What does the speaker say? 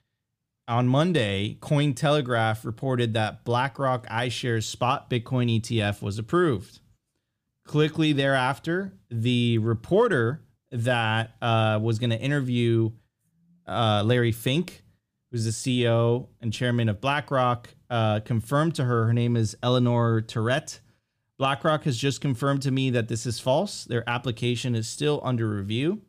on Monday, Coin Telegraph reported that BlackRock iShares Spot Bitcoin ETF was approved. Quickly thereafter, the reporter that uh, was going to interview uh, Larry Fink, who's the CEO and chairman of BlackRock, uh, confirmed to her her name is Eleanor Tourette. BlackRock has just confirmed to me that this is false. Their application is still under review.